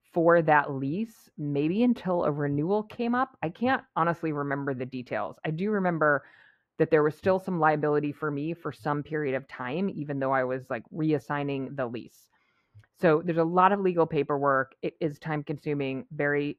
for that lease maybe until a renewal came up i can't honestly remember the details i do remember that there was still some liability for me for some period of time even though i was like reassigning the lease so there's a lot of legal paperwork it is time consuming very